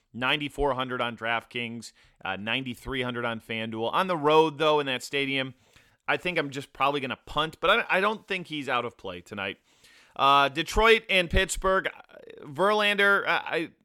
on DraftKings, uh, 9,300 on FanDuel. On the road, though, in that stadium, I think I'm just probably going to punt, but I don't think he's out of play tonight. Uh, Detroit and Pittsburgh, Verlander. I,